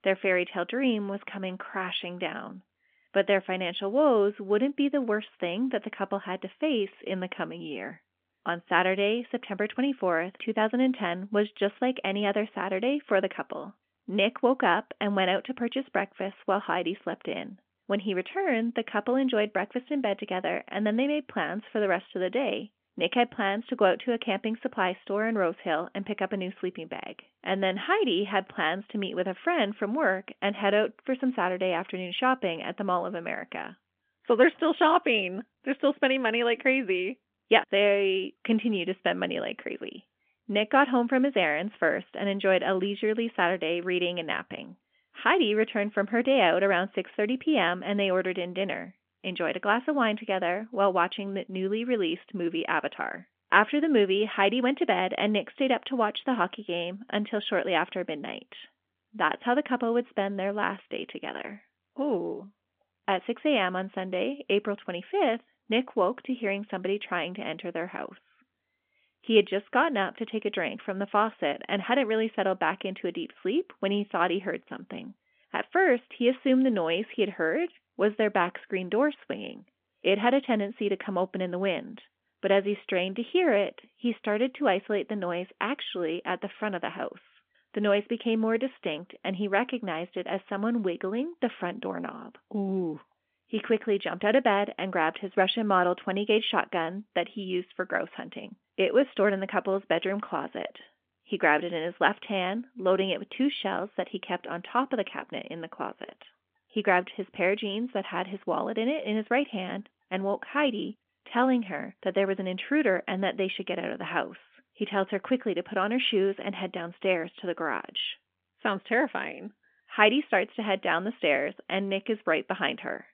Their fairy tale dream was coming crashing down. But their financial woes wouldn't be the worst thing that the couple had to face in the coming year. On Saturday, September 24th, 2010, was just like any other Saturday for the couple. Nick woke up and went out to purchase breakfast while Heidi slept in. When he returned, the couple enjoyed breakfast in bed together, and then they made plans for the rest of the day. Nick had plans to go out to a camping supply store in Rosehill and pick up a new sleeping bag, and then Heidi had plans to meet with a friend from work and head out for some Saturday afternoon shopping at the Mall of America. So they're still shopping. They're still spending money like crazy. Yeah, they continue to spend money like crazy. Nick got home from his errands first and enjoyed a leisurely Saturday reading and napping heidi returned from her day out around 6:30 p.m. and they ordered in dinner, enjoyed a glass of wine together while watching the newly released movie avatar. after the movie, heidi went to bed and nick stayed up to watch the hockey game until shortly after midnight. that's how the couple would spend their last day together. ooh! at 6 a.m. on sunday, april 25th, nick woke to hearing somebody trying to enter their house. He had just gotten up to take a drink from the faucet and hadn't really settled back into a deep sleep when he thought he heard something. At first, he assumed the noise he had heard was their back screen door swinging. It had a tendency to come open in the wind. But as he strained to hear it, he started to isolate the noise actually at the front of the house. The noise became more distinct and he recognized it as someone wiggling the front doorknob. Ooh. He quickly jumped out of bed and grabbed his Russian model 20 gauge shotgun that he used for grouse hunting. It was stored in the couple's bedroom closet. He grabbed it in his left hand, loading it with two shells that he kept on top of the cabinet in the closet. He grabbed his pair of jeans that had his wallet in it in his right hand and woke Heidi, telling her that there was an intruder and that they should get out of the house. He tells her quickly to put on her shoes and head downstairs to the garage. Sounds terrifying. Heidi starts to head down the stairs, and Nick is right behind her.